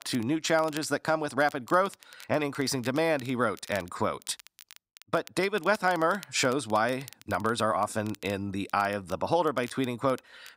to new challenges that come with rapid growth and increasing demand, he wrote, end quote. But David Wethheimer shows why numbers are often in the eye of the beholder by tweeting, quote,